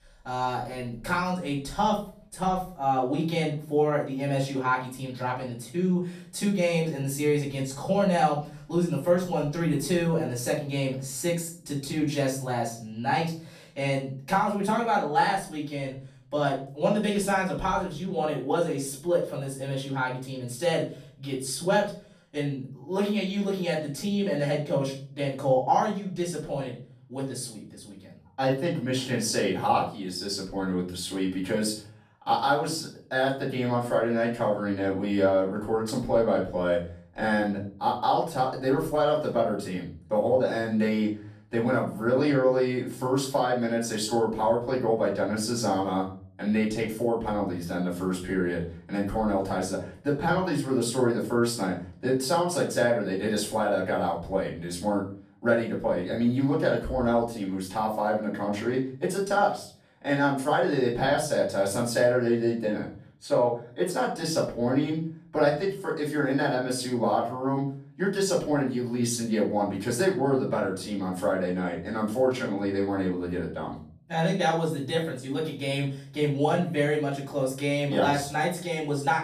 and Collins, a tough, tough uh, weekend for the MSU hockey team, dropping the two two games in the series against Cornell, losing the first one three to two, and the second game six to two just last night. And Collins, we were talking about it last weekend, but one of the biggest signs or positives you wanted was a split from this MSU hockey team. Instead, get swept and looking at you looking at the team and the head coach dan cole are you disappointed with the sweep this weekend i think michigan state hockey is disappointed with the sweep because i, I was at the game on friday night covering it we uh, recorded some play-by-play and I- i'll tell they were flat out the better team the whole end they they went up really early first five minutes they scored a power play goal by dennis azana and they take four penalties down the first period, and then Cornell ties it up. The penalties were the story the first night. It sounds like Saturday they just flat out got outplayed and just weren't ready to play. I mean, you look at a Cornell team who's top five in the country; it's a test. And on Friday they passed that test. On Saturday they didn't. So it's not disappointing, but I think for if you're in that MSU locker room, you're disappointed you least and yet one because they were the better team on Friday night, and unfortunately they weren't able to get it done. And I think that was the difference. You look at game game one, very much a close game. Yes. Last night's game was not